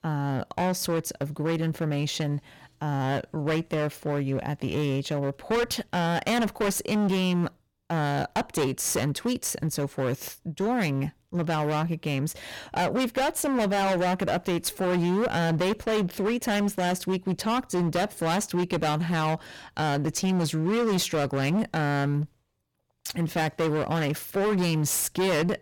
all sorts of great information uh, right there for you at the AHL Report. Uh, and of course, in game. Uh, updates and tweets and so forth during Laval Rocket games. Uh, we've got some Laval Rocket updates for you. Uh, they played three times last week. We talked in depth last week about how uh, the team was really struggling. Um, in fact, they were on a four-game skid,